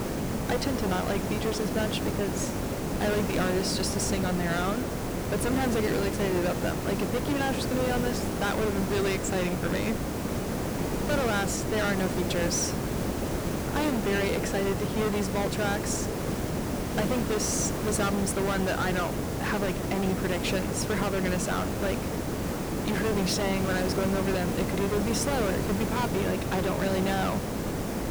I tend to not like features as much because I like the artists just to sing on their own. But sometimes I get really excited about them. Like if Nicki Minaj was gonna be on this, that would have been really exciting for me. But alas, there are no features. I am very excited to hear these vault tracks. I think this this album's the one that I don't have like any predictions for how they're gonna sound. Like you heard me saying when I was going over them, it could either be slow or it could be poppy, like I don't really know.